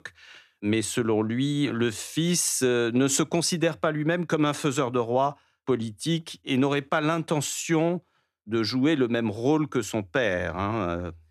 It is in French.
Mais selon lui, le fils ne se considère pas lui-même comme un faiseur de rois politique et n'aurait pas l'intention de jouer le même rôle que son père. Hein.